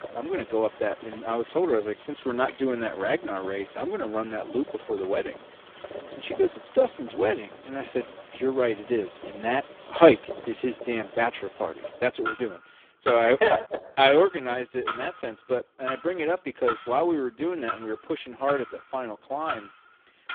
I'm gonna go up that. And I was told her, I was like, since we're not doing that Ragnar race, I'm gonna run that loop before the wedding. And she goes, it's Dustin's wedding. And I said, you're right, it is. And that hike is his damn bachelor party. That's what we're doing. So I, I I organized it in that sense. But And I bring it up because while we were doing that and we were pushing hard at that final climb,